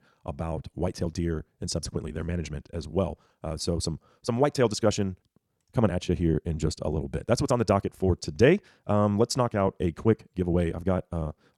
about whitetail deer. And subsequently, their management as well. Uh, so, some some whitetail discussion coming at you here in just a little bit. That's what's on the docket for today. Um, let's knock out a quick giveaway. I've got